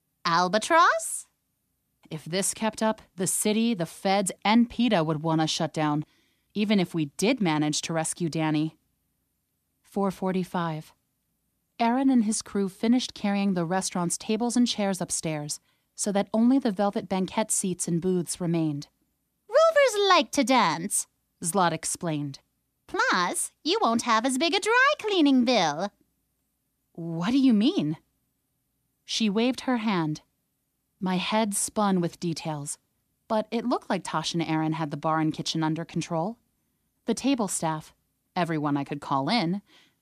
Albatross? If this kept up, the city, the feds, and PETA would want us shut down, even if we did manage to rescue Danny. four hundred forty five. Aaron and his crew finished carrying the restaurant's tables and chairs upstairs, so that only the velvet banquette seats and booths remained. Rovers like to dance, Zlot explained. Plus, you won't have as big a dry cleaning bill. What do you mean? She waved her hand. My head spun with details, but it looked like Tosh and Aaron had the bar and kitchen under control. The table staff, everyone I could call in,